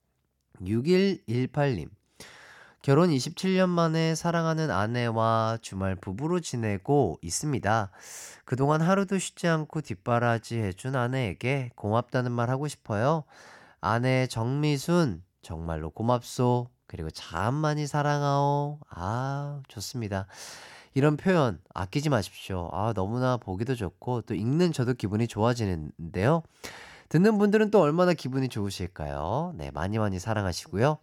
6118님. 결혼 27년 만에 사랑하는 아내와 주말 부부로 지내고 있습니다. 그동안 하루도 쉬지 않고 뒷바라지 해준 아내에게 고맙다는 말 하고 싶어요. 아내 정미순, 정말로 고맙소. 그리고 참 많이 사랑하오. 아, 좋습니다. 이런 표현, 아끼지 마십시오. 아, 너무나 보기도 좋고, 또 읽는 저도 기분이 좋아지는데요. 듣는 분들은 또 얼마나 기분이 좋으실까요? 네, 많이 많이 사랑하시고요.